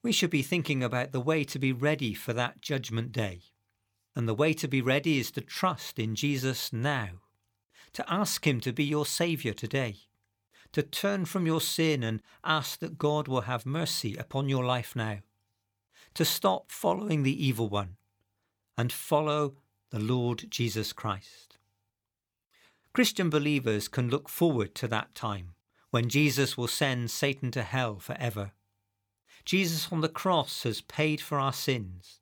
we should be thinking about the way to be ready for that judgment day. and the way to be ready is to trust in jesus now. To ask him to be your saviour today. To turn from your sin and ask that God will have mercy upon your life now. To stop following the evil one and follow the Lord Jesus Christ. Christian believers can look forward to that time when Jesus will send Satan to hell forever. Jesus on the cross has paid for our sins.